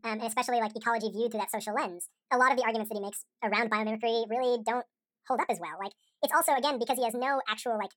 um, and especially like ecology viewed through that social lens a lot of the arguments that he makes around biomimicry really don't hold up as well like it's also again because he has no actual like